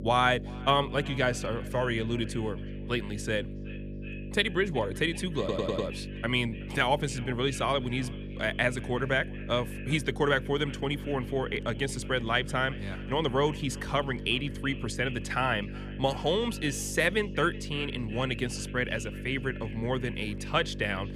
wide. Um, like you guys are already alluded to or blatantly said. Teddy Bridgewater, Teddy Two Gloves. I mean, the offense has been really solid when he's uh, as a quarterback. of He's the quarterback for them, 24 and four against the spread lifetime. Yeah. And on the road, he's covering 83% of the time. Mahomes is 7 13 and one against the spread as a favorite of more than a touchdown.